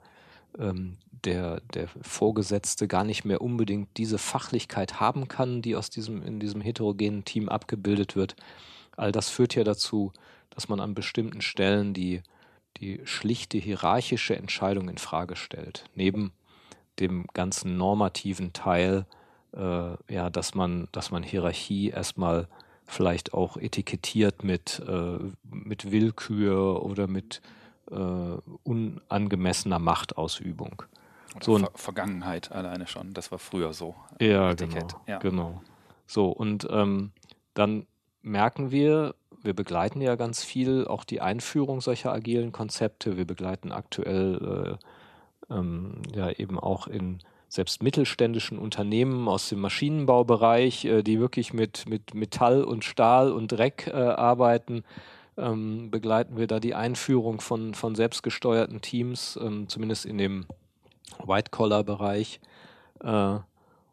der der Vorgesetzte gar nicht mehr unbedingt diese Fachlichkeit haben kann, die aus diesem in diesem heterogenen Team abgebildet wird. All das führt ja dazu, dass man an bestimmten Stellen die die schlichte hierarchische Entscheidung in Frage stellt. Neben dem ganzen normativen Teil, äh, ja, dass man dass man Hierarchie erstmal vielleicht auch etikettiert mit äh, mit Willkür oder mit Unangemessener Machtausübung. Oder so Vergangenheit alleine schon, das war früher so. Ja, genau, genau. So, und ähm, dann merken wir, wir begleiten ja ganz viel auch die Einführung solcher agilen Konzepte. Wir begleiten aktuell äh, ähm, ja eben auch in selbst mittelständischen Unternehmen aus dem Maschinenbaubereich, äh, die wirklich mit, mit Metall und Stahl und Dreck äh, arbeiten. Begleiten wir da die Einführung von, von selbstgesteuerten Teams, ähm, zumindest in dem White-Collar-Bereich, äh,